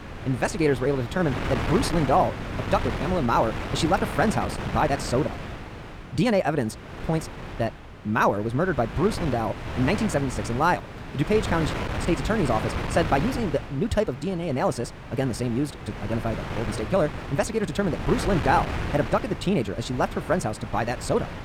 investigators were able to determine that Bruce Lindahl abducted Pamela Maurer as she left a friend's house to buy that soda. DNA evidence points that Maurer was murdered by Bruce Lindahl in 1976 in Lyle, the DuPage County. State's Attorney's Office said by using the new type of DNA analysis, again the same used to identify the Golden State killer, investigators determined that Bruce Lindahl had abducted the teenager as she left her friend's house to buy that soda.